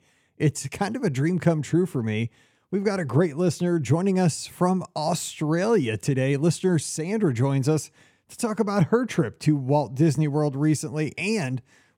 it's kind of a dream come true for me. We've got a great listener joining us from Australia today. Listener Sandra joins us to talk about her trip to Walt Disney World recently and